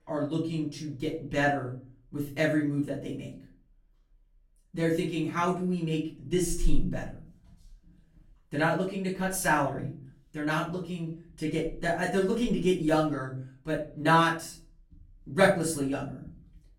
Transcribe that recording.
are looking to get better. With every move that they make, they're thinking, "How do we make this team better?" They're not looking to cut salary. They're not looking to get. They're looking to get younger, but not recklessly younger.